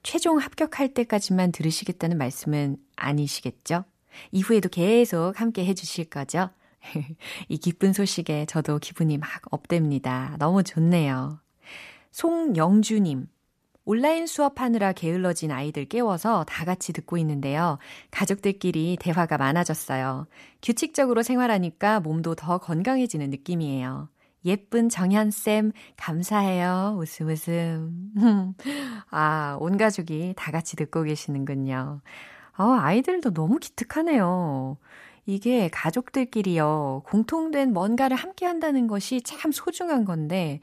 최종 합격할 때까지만 들으시겠다는 말씀은 아니시겠죠? 이후에도 계속 함께 해주실 거죠? 이 기쁜 소식에 저도 기분이 막 업됩니다. 너무 좋네요. 송영주님. 온라인 수업하느라 게을러진 아이들 깨워서 다 같이 듣고 있는데요. 가족들끼리 대화가 많아졌어요. 규칙적으로 생활하니까 몸도 더 건강해지는 느낌이에요. 예쁜 정현 쌤 감사해요 웃음웃음. 웃음 웃음 아, 아온 가족이 다 같이 듣고 계시는군요 아, 아이들도 너무 기특하네요 이게 가족들끼리요 공통된 뭔가를 함께 한다는 것이 참 소중한 건데